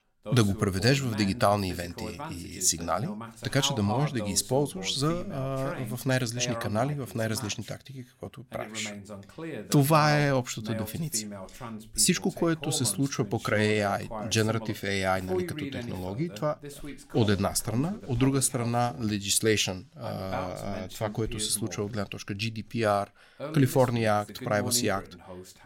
да го преведеш в дигитални ивенти и сигнали, така че да можеш да ги използваш за, а, в най-различни канали, в най-различни тактики, каквото правиш. Това е общата дефиниция. Всичко, което се случва покрай AI, generative AI нали, като технологии, това от една страна. От друга страна legislation, това, което се случва от гледна точка GDPR, California Act, Privacy Act.